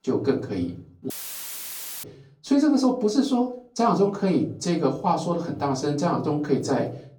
就更可以为。所以这个时候不是说。张亚中可以这个话说的很大声，张亚中可以在